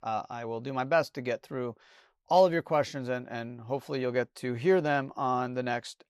uh, I will do my best to get through all of your questions and, and hopefully you'll get to hear them on the next